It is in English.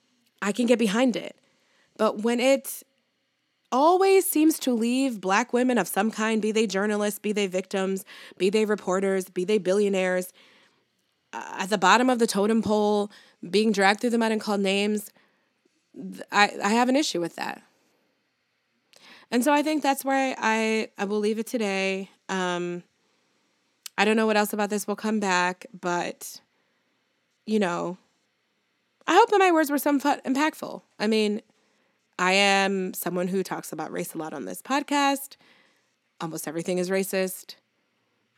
I can get behind it. But when it always seems to leave black women of some kind be they journalists, be they victims, be they reporters, be they billionaires at the bottom of the totem pole, being dragged through the mud and called names. I, I have an issue with that. And so I think that's where I, I will leave it today. Um, I don't know what else about this will come back, but you know, I hope that my words were some impactful. I mean, I am someone who talks about race a lot on this podcast. Almost everything is racist.